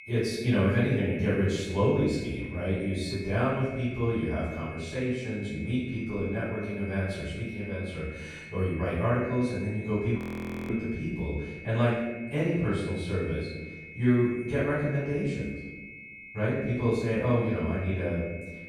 it's you know if anything a get rich slowly scheme right you sit down with people you have conversations you meet people in networking events or speaking events or or you write articles and then you go be with the people and like any personal service you get recommendations right people say oh you know i need a